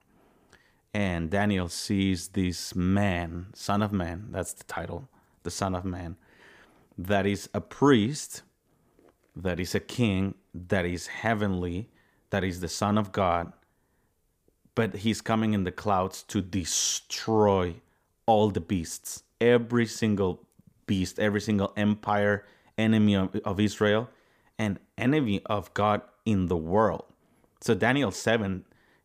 and Daniel sees this man, Son of Man. That's the title, the Son of Man, that is a priest, that is a king, that is heavenly. That is the Son of God, but he's coming in the clouds to destroy all the beasts. Every single beast, every single empire, enemy of, of Israel, and enemy of God in the world. So Daniel 7